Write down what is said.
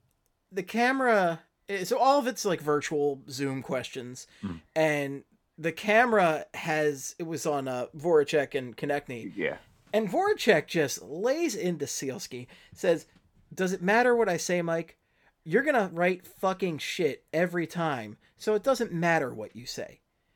the camera, is, so all of it's like virtual Zoom questions, mm-hmm. and the camera has, it was on uh, Voracek and Konechny. Yeah. And Voracek just lays into Sealski, says, Does it matter what I say, Mike? You're going to write fucking shit every time. So it doesn't matter what you say.